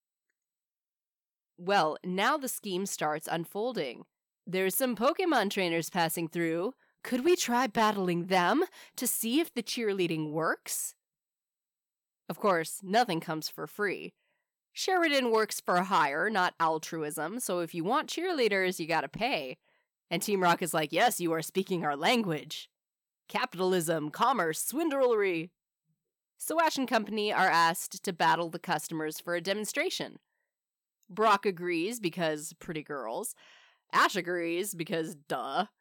Well, now the scheme starts unfolding. There's some Pokemon trainers passing through. Could we try battling them to see if the cheerleading works? Of course, nothing comes for free. Sheridan works for hire, not altruism, so if you want cheerleaders, you gotta pay. And Team Rock is like, yes, you are speaking our language. Capitalism, commerce, swindlery! So Ash and company are asked to battle the customers for a demonstration. Brock agrees because pretty girls. Ash agrees because duh.